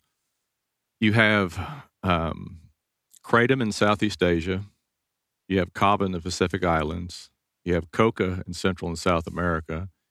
you have um, kratom in southeast asia you have Coban in the pacific islands you have coca in central and south america